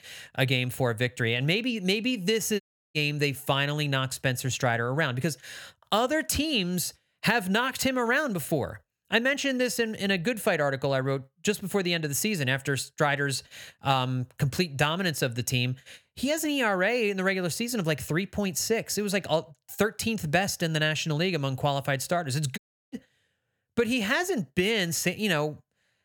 a game four victory. And maybe, maybe this is game they finally knock Spencer Strider around because other teams have knocked him around before i mentioned this in, in a good fight article i wrote just before the end of the season after strider's um, complete dominance of the team he has an era in the regular season of like 3.6 it was like 13th best in the national league among qualified starters it's good but he hasn't been you know uh